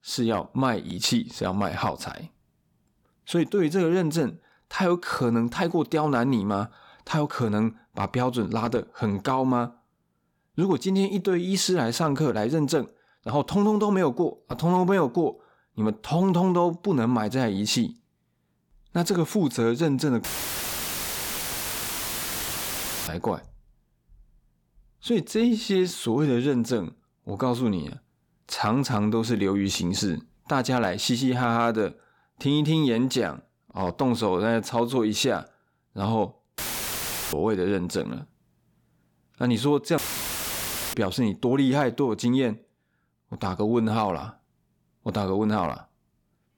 是要卖仪器，是要卖耗材。所以对于这个认证，他有可能太过刁难你吗？他有可能把标准拉得很高吗？如果今天一堆医师来上课来认证，然后通通都没有过啊，通通都没有过。你们通通都不能埋在台起器，那这个负责认证的考才怪。所以这些所谓的认证，我告诉你、啊，常常都是流于形式。大家来嘻嘻哈哈的听一听演讲，哦，动手来操作一下，然后所谓的认证了。那你说这样表示你多厉害、多有经验？我打个问号啦。我打个问号了